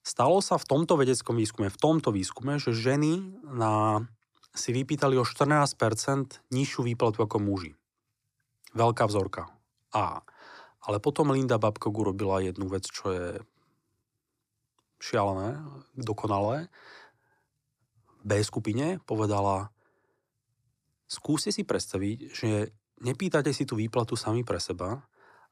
Stalo sa v tomto vedeckom výskume, v tomto výskume, že ženy na... si vypýtali o 14% nižšiu výplatu ako muži. Veľká vzorka. A. Ale potom Linda Babkogu robila jednu vec, čo je šialené, dokonalé. B skupine povedala, skúste si predstaviť, že Nepýtate si tú výplatu sami pre seba,